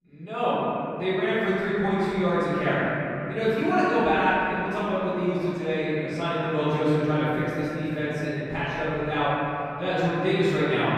no they ran for 3.2 yards a carry you know if you want to go back and we'll talk about what the eagles did today you know signing linval joseph try to fix this defense and patch it up without without jordan davis right now